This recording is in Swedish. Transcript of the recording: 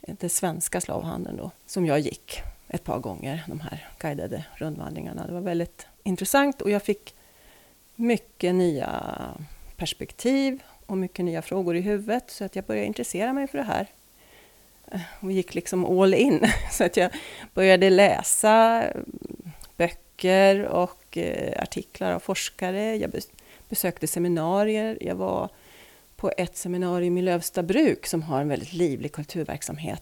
Den svenska slavhandeln, då, som jag gick ett par gånger, de här guidade rundvandringarna. Det var väldigt intressant, och jag fick mycket nya perspektiv, och mycket nya frågor i huvudet, så att jag började intressera mig för det här. Och gick liksom all in, så att jag började läsa böcker och eh, artiklar av forskare. Jag besökte seminarier. Jag var på ett seminarium i Lövsta bruk som har en väldigt livlig